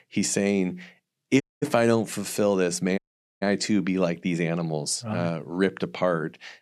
he's saying, if I don't fulfill this, may I too be like these animals uh-huh. uh, ripped apart uh,